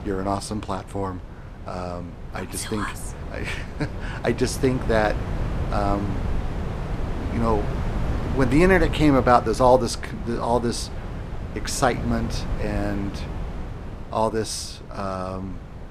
You're an awesome platform. Um I or just think us. i I just think that um you know when the internet came about there's all this all this excitement and all this um